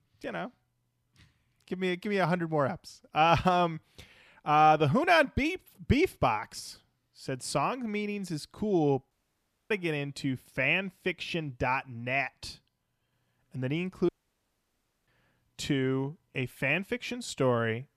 you know give me give me a hundred more apps uh, um, uh, the hunan beef beef box said song meanings is cool gotta get into fanfiction.net and then he included to a fanfiction story